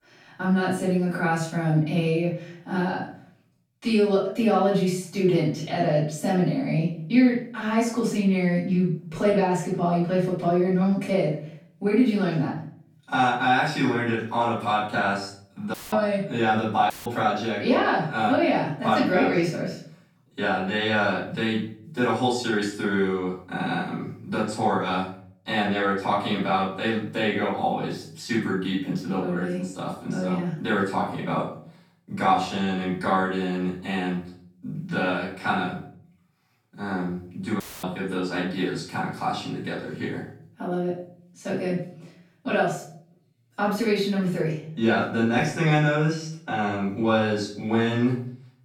I'm not sitting across from a uh, theolo- theology student at a seminary. You're a high school senior. You play basketball, you play football, you're a normal kid. Where did you learn that? Uh, I actually learned it on a podcast. The way. Yeah, the Bible Project. Yeah. Um, oh yeah, that's podcast. a great resource. Yeah, they uh, they did a whole series through um, the Torah, and they were talking about they they go always super deep into the totally. words and stuff, and oh, so yeah. they were talking about Goshen and Garden and the kind of um, duality of those ideas kind of clashing together here. I love it. So good. What else? Observation number three. Yeah. The next thing I noticed um, was when